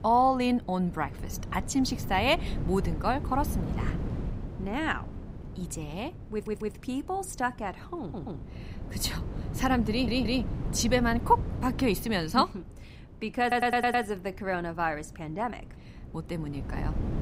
all in on breakfast. 아침 식사에 모든 걸 걸었습니다. Now 이제 with people stuck at home. 그죠? 사람들이 집에만 콕 박혀 있으면서 because of the coronavirus pandemic. 뭐 때문일까요?